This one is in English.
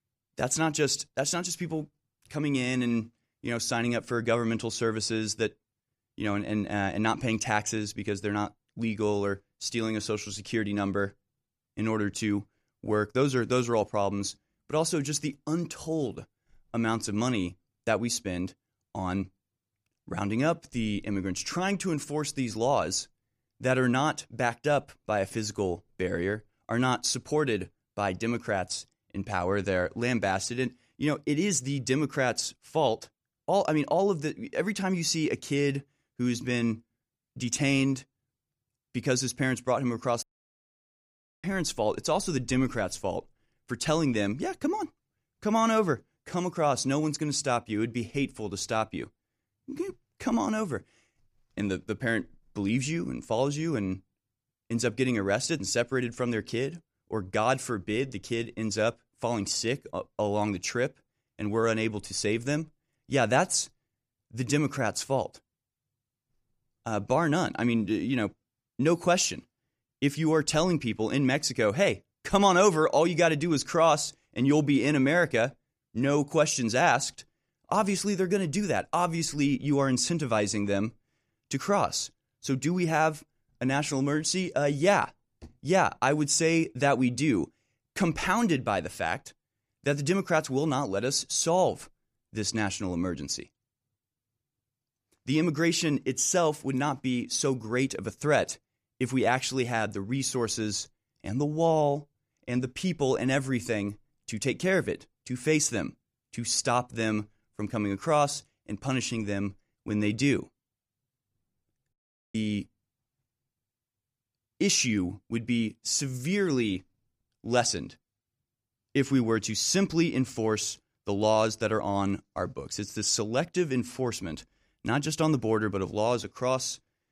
that's not just, that's not just people coming in and you know signing up for governmental services that you know and and, uh, and not paying taxes because they're not legal or stealing a social security number in order to Work. Those are, those are all problems, but also just the untold amounts of money that we spend on rounding up the immigrants, trying to enforce these laws that are not backed up by a physical barrier, are not supported by Democrats in power. They're lambasted. And, you know, it is the Democrats' fault. All, I mean, all of the. Every time you see a kid who has been detained because his parents brought him across parent's fault. it's also the democrats' fault for telling them, yeah, come on, come on over, come across, no one's going to stop you. it'd be hateful to stop you. Okay, come on over. and the, the parent believes you and follows you and ends up getting arrested and separated from their kid. or god forbid, the kid ends up falling sick along the trip and we're unable to save them. yeah, that's the democrats' fault. Uh, bar none. i mean, you know, no question. If you are telling people in Mexico, hey, come on over, all you gotta do is cross and you'll be in America, no questions asked, obviously they're gonna do that. Obviously, you are incentivizing them to cross. So, do we have a national emergency? Uh, yeah, yeah, I would say that we do, compounded by the fact that the Democrats will not let us solve this national emergency. The immigration itself would not be so great of a threat. If we actually had the resources and the wall and the people and everything to take care of it, to face them, to stop them from coming across and punishing them when they do, the issue would be severely lessened if we were to simply enforce the laws that are on our books. It's the selective enforcement, not just on the border, but of laws across